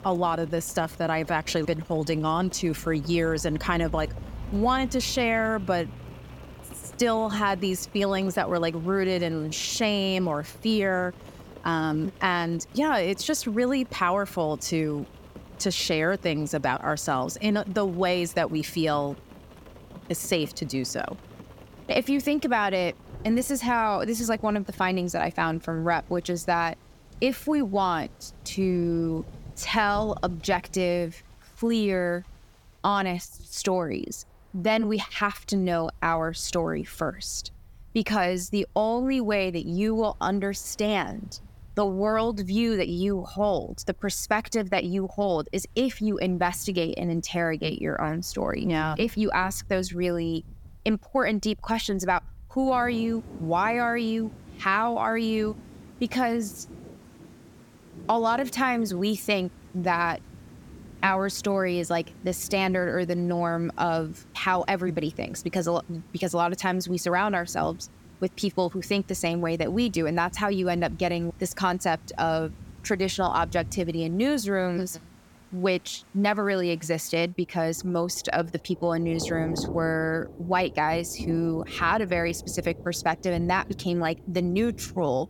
a lot of this stuff that I've actually been holding on to for years and kind of like wanted to share, but still had these feelings that were like rooted in shame or fear um, mm-hmm. and yeah it's just really powerful to to share things about ourselves in the ways that we feel is safe to do so if you think about it and this is how this is like one of the findings that i found from rep which is that if we want to tell objective clear honest stories then we have to know our story first, because the only way that you will understand the world view that you hold, the perspective that you hold, is if you investigate and interrogate your own story. Yeah, if you ask those really important, deep questions about who are you, why are you, how are you, because a lot of times we think that. Our story is like the standard or the norm of how everybody thinks because a l- because a lot of times we surround ourselves with people who think the same way that we do and that's how you end up getting this concept of traditional objectivity in newsrooms, mm-hmm. which never really existed because most of the people in newsrooms were white guys who had a very specific perspective and that became like the neutral